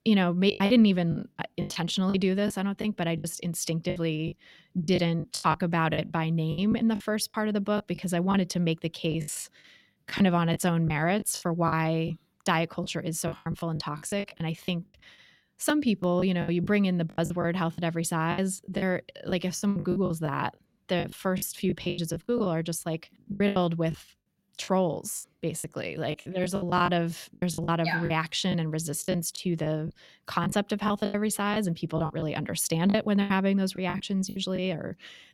you know i didn't even intentionally do this i don't think but i just instinctively didn't talk about it by name in the first part of the book because i wanted to make the case kind of on its own merits for why diet culture is so harmful and toxic and i think some people, you know, you bring in the buzzword health at every size. There like if someone googles that, the first few pages of Google are just like riddled with trolls basically. Like there's a lot of there's a lot of yeah. reaction and resistance to the concept of health at every size and people don't really understand it when they're having those reactions usually or